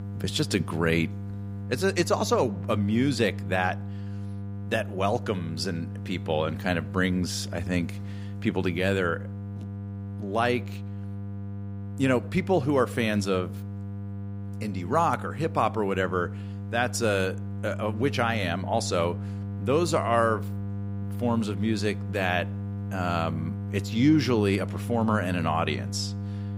it's just a great. It's a, it's also a music that that welcomes and people and kind of brings, I think, people together, like. You know, people who are fans of indie rock or hip hop or whatever, that's a, a, a, which I am also, those are forms of music that um, it's usually a performer and an audience.